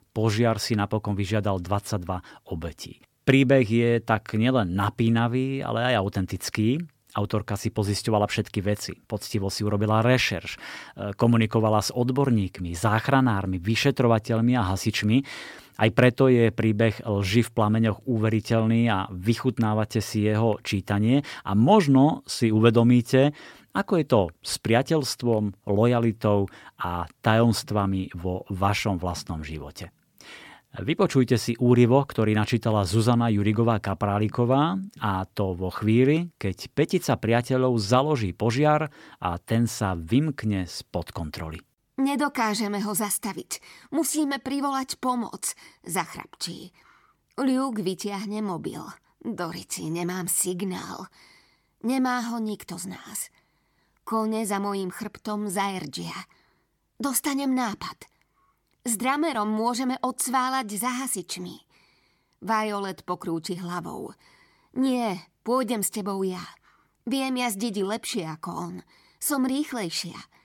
požiar si napokon vyžiadal 22 obetí. Príbeh je tak nielen napínavý, ale aj autentický. Autorka si pozisťovala všetky veci, poctivo si urobila rešerš, komunikovala s odborníkmi, záchranármi, vyšetrovateľmi a hasičmi. Aj preto je príbeh Lži v plameňoch uveriteľný a vychutnávate si jeho čítanie a možno si uvedomíte, ako je to s priateľstvom, lojalitou a tajomstvami vo vašom vlastnom živote. Vypočujte si úrivo, ktorý načítala Zuzana Jurigová Kapráliková a to vo chvíli, keď petica priateľov založí požiar a ten sa vymkne spod kontroly. Nedokážeme ho zastaviť. Musíme privolať pomoc, zachrapčí. Liuk vytiahne mobil. Dorici, nemám signál. Nemá ho nikto z nás. Kone za mojim chrbtom za Erdia. Dostanem nápad – s dramerom môžeme odsválať za hasičmi. Violet pokrúti hlavou. Nie, pôjdem s tebou ja. Viem jazdiť lepšie ako on. Som rýchlejšia.